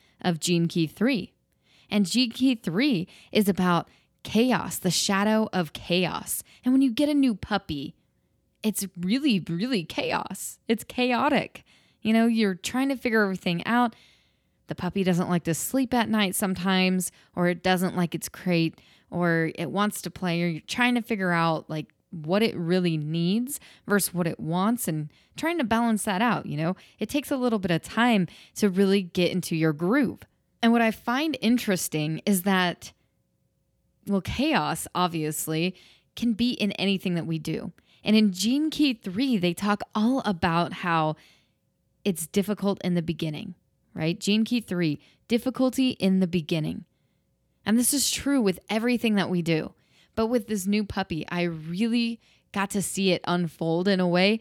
of Gene Key 3. And Gene Key 3 is about chaos, the shadow of chaos. And when you get a new puppy, it's really, really chaos. It's chaotic. You know, you're trying to figure everything out. The puppy doesn't like to sleep at night sometimes, or it doesn't like its crate, or it wants to play, or you're trying to figure out like what it really needs versus what it wants and trying to balance that out. You know, it takes a little bit of time to really get into your groove. And what I find interesting is that, well, chaos obviously can be in anything that we do and in gene key 3 they talk all about how it's difficult in the beginning right gene key 3 difficulty in the beginning and this is true with everything that we do but with this new puppy i really got to see it unfold in a way